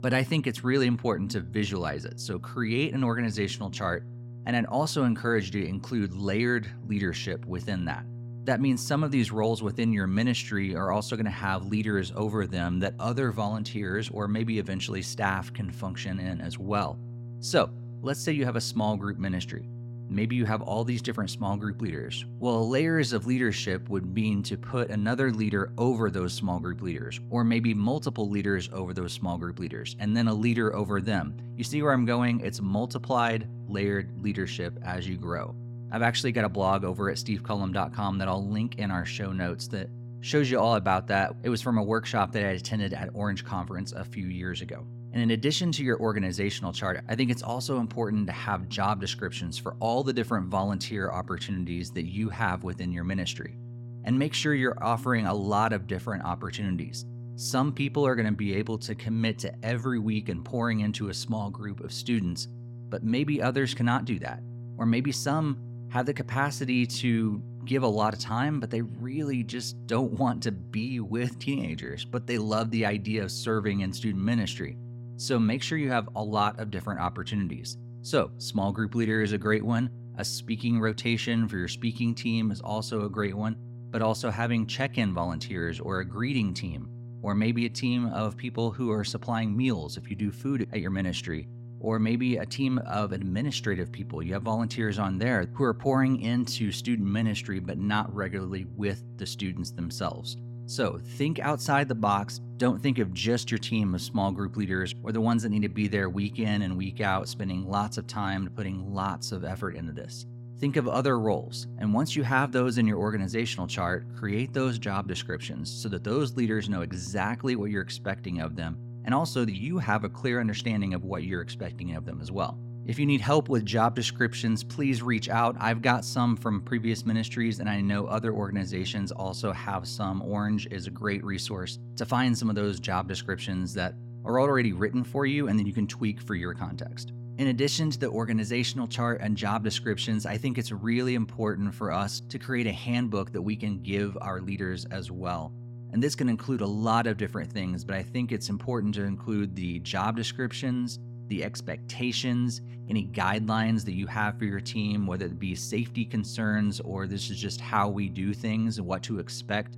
But I think it's really important to visualize it. So create an organizational chart. And I'd also encourage you to include layered leadership within that. That means some of these roles within your ministry are also going to have leaders over them that other volunteers or maybe eventually staff can function in as well. So let's say you have a small group ministry. Maybe you have all these different small group leaders. Well, layers of leadership would mean to put another leader over those small group leaders, or maybe multiple leaders over those small group leaders, and then a leader over them. You see where I'm going? It's multiplied layered leadership as you grow. I've actually got a blog over at stevecullum.com that I'll link in our show notes that shows you all about that. It was from a workshop that I attended at Orange Conference a few years ago. And in addition to your organizational chart, I think it's also important to have job descriptions for all the different volunteer opportunities that you have within your ministry. And make sure you're offering a lot of different opportunities. Some people are going to be able to commit to every week and pouring into a small group of students, but maybe others cannot do that. Or maybe some have the capacity to give a lot of time, but they really just don't want to be with teenagers, but they love the idea of serving in student ministry. So, make sure you have a lot of different opportunities. So, small group leader is a great one. A speaking rotation for your speaking team is also a great one. But also, having check in volunteers or a greeting team, or maybe a team of people who are supplying meals if you do food at your ministry, or maybe a team of administrative people. You have volunteers on there who are pouring into student ministry, but not regularly with the students themselves. So think outside the box. Don't think of just your team of small group leaders or the ones that need to be there week in and week out, spending lots of time and putting lots of effort into this. Think of other roles. And once you have those in your organizational chart, create those job descriptions so that those leaders know exactly what you're expecting of them. And also that you have a clear understanding of what you're expecting of them as well. If you need help with job descriptions, please reach out. I've got some from previous ministries, and I know other organizations also have some. Orange is a great resource to find some of those job descriptions that are already written for you, and then you can tweak for your context. In addition to the organizational chart and job descriptions, I think it's really important for us to create a handbook that we can give our leaders as well. And this can include a lot of different things, but I think it's important to include the job descriptions the expectations any guidelines that you have for your team whether it be safety concerns or this is just how we do things and what to expect